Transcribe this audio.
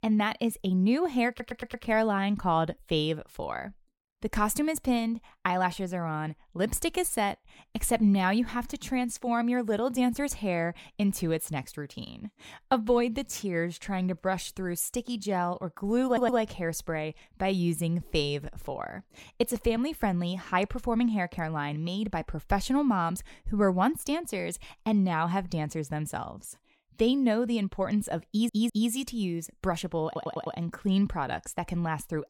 and that is a new hair care line called Fave 4. The costume is pinned, eyelashes are on, lipstick is set, except now you have to transform your little dancer's hair into its next routine. Avoid the tears trying to brush through sticky gel or glue like hairspray by using Fave 4. It's a family friendly, high performing hair care line made by professional moms who were once dancers and now have dancers themselves. They know the importance of easy to use, brushable, and clean products that can last through